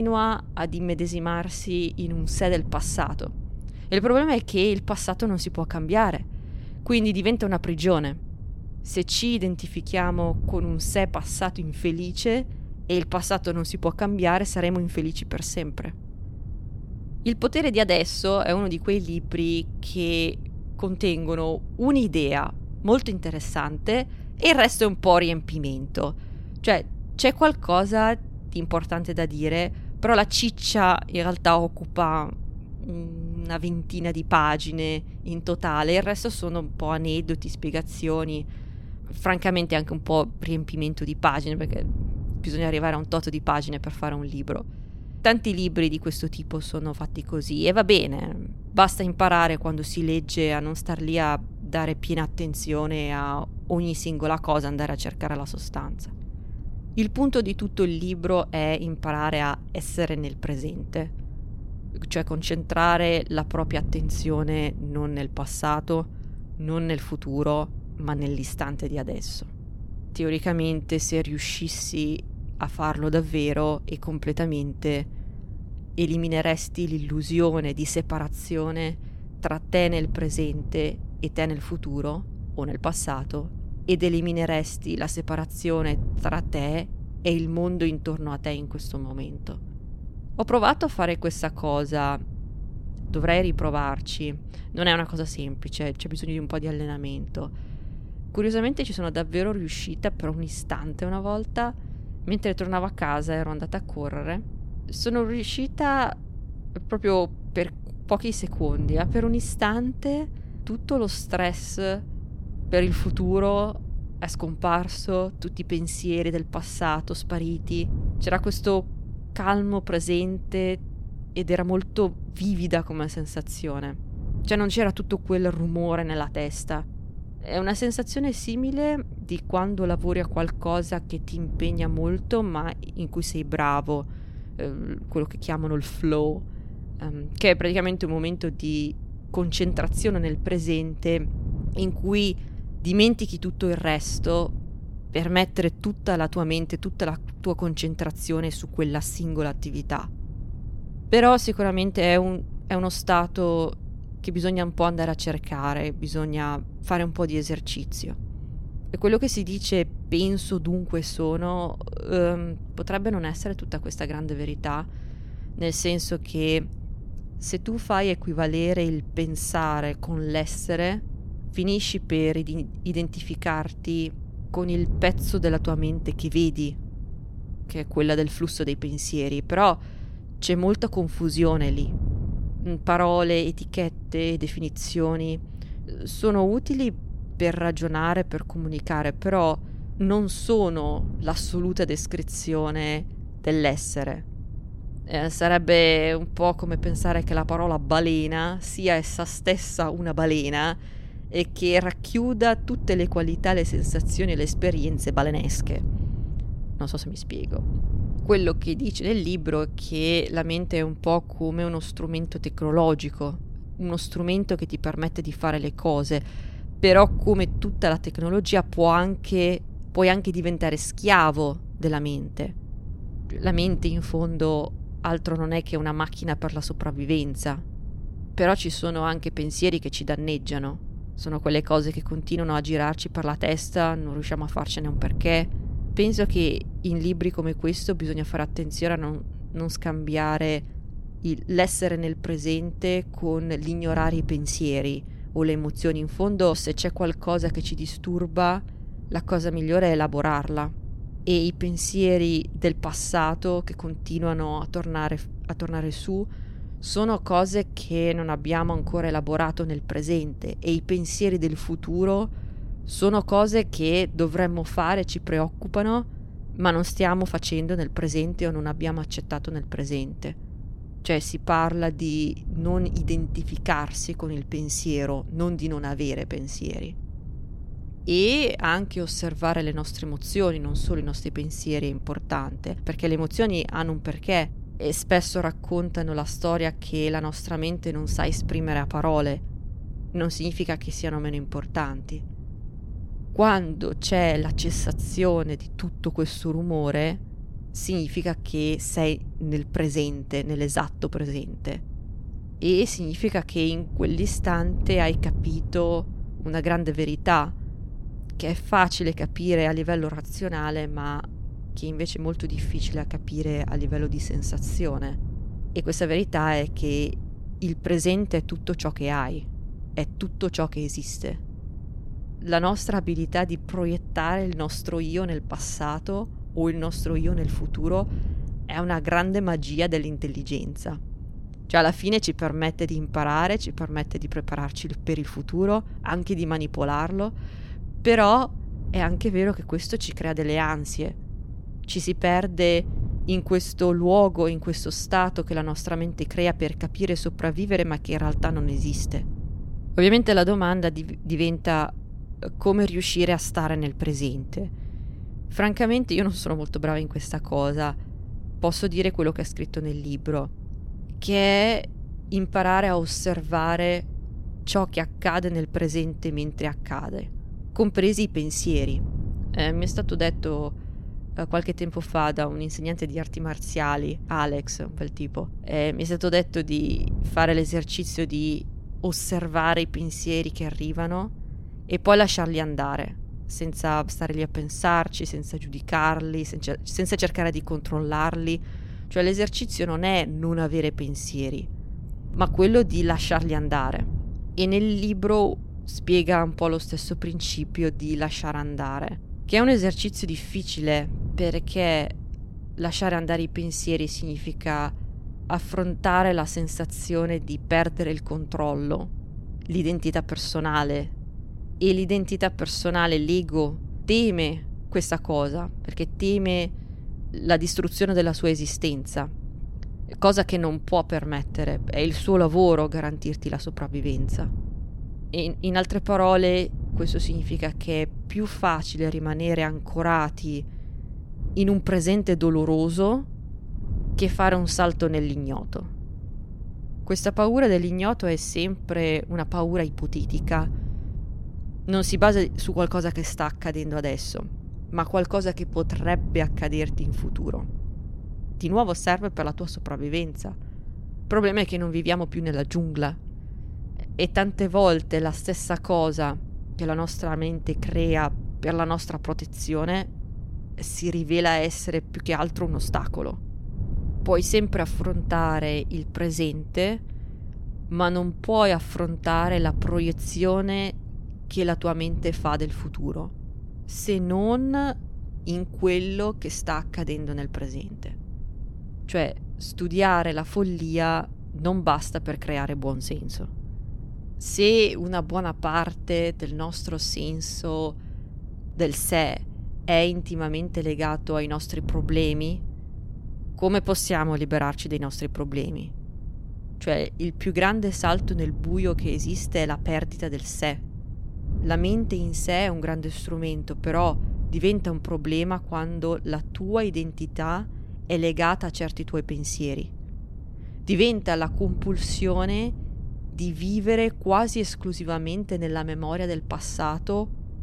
ad immedesimarsi in un sé del passato. E il problema è che il passato non si può cambiare. Quindi diventa una prigione. Se ci identifichiamo con un sé passato infelice e il passato non si può cambiare, saremo infelici per sempre. Il potere di adesso è uno di quei libri che contengono un'idea molto interessante e il resto è un po' riempimento. Cioè, c'è qualcosa di importante da dire, però la ciccia in realtà occupa una ventina di pagine in totale, il resto sono un po' aneddoti, spiegazioni, francamente anche un po' riempimento di pagine, perché bisogna arrivare a un toto di pagine per fare un libro. Tanti libri di questo tipo sono fatti così e va bene, basta imparare quando si legge a non star lì a dare piena attenzione a ogni singola cosa, andare a cercare la sostanza. Il punto di tutto il libro è imparare a essere nel presente cioè concentrare la propria attenzione non nel passato, non nel futuro, ma nell'istante di adesso. Teoricamente, se riuscissi a farlo davvero e completamente, elimineresti l'illusione di separazione tra te nel presente e te nel futuro o nel passato, ed elimineresti la separazione tra te e il mondo intorno a te in questo momento. Ho provato a fare questa cosa, dovrei riprovarci, non è una cosa semplice, c'è bisogno di un po' di allenamento. Curiosamente ci sono davvero riuscita per un istante una volta, mentre tornavo a casa ero andata a correre, sono riuscita proprio per pochi secondi, ma per un istante tutto lo stress per il futuro è scomparso, tutti i pensieri del passato spariti, c'era questo calmo, presente ed era molto vivida come sensazione, cioè non c'era tutto quel rumore nella testa. È una sensazione simile di quando lavori a qualcosa che ti impegna molto ma in cui sei bravo, eh, quello che chiamano il flow, ehm, che è praticamente un momento di concentrazione nel presente in cui dimentichi tutto il resto per mettere tutta la tua mente, tutta la tua concentrazione su quella singola attività. Però, sicuramente è, un, è uno stato che bisogna un po' andare a cercare, bisogna fare un po' di esercizio. E quello che si dice penso, dunque, sono, ehm, potrebbe non essere tutta questa grande verità, nel senso che se tu fai equivalere il pensare con l'essere, finisci per i- identificarti con il pezzo della tua mente che vedi che è quella del flusso dei pensieri, però c'è molta confusione lì. Parole, etichette, definizioni sono utili per ragionare, per comunicare, però non sono l'assoluta descrizione dell'essere. Eh, sarebbe un po' come pensare che la parola balena sia essa stessa una balena e che racchiuda tutte le qualità, le sensazioni e le esperienze balenesche. Non so se mi spiego. Quello che dice nel libro è che la mente è un po' come uno strumento tecnologico, uno strumento che ti permette di fare le cose, però come tutta la tecnologia può anche, puoi anche diventare schiavo della mente. La mente, in fondo, altro non è che una macchina per la sopravvivenza, però ci sono anche pensieri che ci danneggiano, sono quelle cose che continuano a girarci per la testa, non riusciamo a farcene un perché. Penso che in libri come questo bisogna fare attenzione a non, non scambiare il, l'essere nel presente con l'ignorare i pensieri o le emozioni. In fondo, se c'è qualcosa che ci disturba, la cosa migliore è elaborarla. E i pensieri del passato che continuano a tornare, a tornare su sono cose che non abbiamo ancora elaborato nel presente e i pensieri del futuro... Sono cose che dovremmo fare, ci preoccupano, ma non stiamo facendo nel presente o non abbiamo accettato nel presente. Cioè si parla di non identificarsi con il pensiero, non di non avere pensieri. E anche osservare le nostre emozioni, non solo i nostri pensieri è importante, perché le emozioni hanno un perché e spesso raccontano la storia che la nostra mente non sa esprimere a parole. Non significa che siano meno importanti. Quando c'è la cessazione di tutto questo rumore, significa che sei nel presente, nell'esatto presente. E significa che in quell'istante hai capito una grande verità, che è facile capire a livello razionale, ma che invece è molto difficile a capire a livello di sensazione. E questa verità è che il presente è tutto ciò che hai, è tutto ciò che esiste la nostra abilità di proiettare il nostro io nel passato o il nostro io nel futuro è una grande magia dell'intelligenza. Cioè alla fine ci permette di imparare, ci permette di prepararci per il futuro, anche di manipolarlo, però è anche vero che questo ci crea delle ansie. Ci si perde in questo luogo in questo stato che la nostra mente crea per capire e sopravvivere, ma che in realtà non esiste. Ovviamente la domanda di- diventa come riuscire a stare nel presente. Francamente, io non sono molto brava in questa cosa, posso dire quello che è scritto nel libro che è imparare a osservare ciò che accade nel presente mentre accade, compresi i pensieri. Eh, mi è stato detto eh, qualche tempo fa da un insegnante di arti marziali, Alex, un bel tipo, eh, mi è stato detto di fare l'esercizio di osservare i pensieri che arrivano. E poi lasciarli andare senza stare lì a pensarci, senza giudicarli, senza cercare di controllarli. Cioè l'esercizio non è non avere pensieri, ma quello di lasciarli andare. E nel libro spiega un po' lo stesso principio di lasciare andare. Che è un esercizio difficile perché lasciare andare i pensieri significa affrontare la sensazione di perdere il controllo, l'identità personale. E l'identità personale, l'ego, teme questa cosa perché teme la distruzione della sua esistenza, cosa che non può permettere. È il suo lavoro garantirti la sopravvivenza. E in, in altre parole, questo significa che è più facile rimanere ancorati in un presente doloroso che fare un salto nell'ignoto. Questa paura dell'ignoto è sempre una paura ipotetica. Non si basa su qualcosa che sta accadendo adesso, ma qualcosa che potrebbe accaderti in futuro. Di nuovo serve per la tua sopravvivenza. Il problema è che non viviamo più nella giungla e tante volte la stessa cosa che la nostra mente crea per la nostra protezione si rivela essere più che altro un ostacolo. Puoi sempre affrontare il presente, ma non puoi affrontare la proiezione che la tua mente fa del futuro se non in quello che sta accadendo nel presente cioè studiare la follia non basta per creare buon senso se una buona parte del nostro senso del sé è intimamente legato ai nostri problemi come possiamo liberarci dei nostri problemi cioè il più grande salto nel buio che esiste è la perdita del sé la mente in sé è un grande strumento, però diventa un problema quando la tua identità è legata a certi tuoi pensieri. Diventa la compulsione di vivere quasi esclusivamente nella memoria del passato